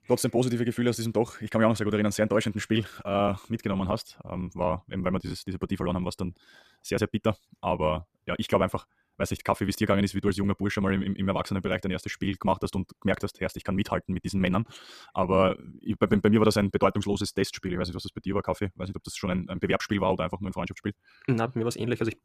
Trotzdem positive Gefühle aus diesem doch, ich kann mich auch noch sehr gut erinnern, sehr enttäuschenden Spiel äh, mitgenommen hast, ähm, war eben, weil wir dieses, diese Partie verloren haben, war es dann sehr, sehr bitter. Aber ja, ich glaube einfach, weiß nicht, Kaffee, wie es dir gegangen ist, wie du als junger Bursch mal im, im, im Erwachsenenbereich dein erstes Spiel gemacht hast und gemerkt hast, hörst, ich kann mithalten mit diesen Männern. Aber bei mir war das ein bedeutungsloses Testspiel. Ich weiß nicht, was das bei dir war, Kaffee. Ich weiß nicht, ob das schon ein Bewerbsspiel war oder einfach nur ein Freundschaftsspiel. Nein, mir war es ähnlich. Also ich